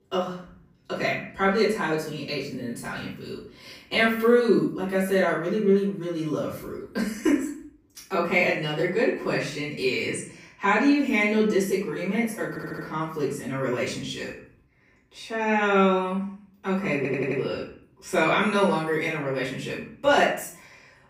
Oh. Okay, probably a tie between Asian and Italian food. And fruit. Like I said I really really really love fruit. Okay, another good question is How do you handle disagreements or conflicts in a relationship? Chow. Okay, look, so I'm no longer in a relationship, but